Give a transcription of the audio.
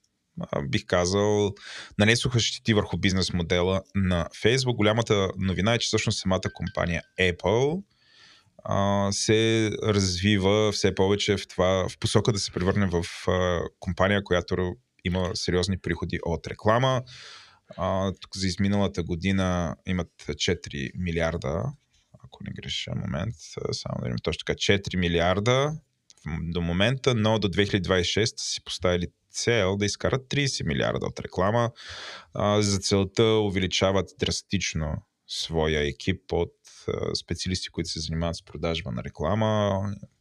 бих казал, нанесоха щети върху бизнес модела на Фейсбук. Голямата новина е, че всъщност самата компания Apple се развива все повече в това, в посока да се превърне в компания, която има сериозни приходи от реклама. За изминалата година имат 4 милиарда, ако не греша момент, да точ така, 4 милиарда до момента, но до 2026 си поставили. Цел да изкарат 30 милиарда от реклама. За целта увеличават драстично своя екип от специалисти, които се занимават с продажба на реклама,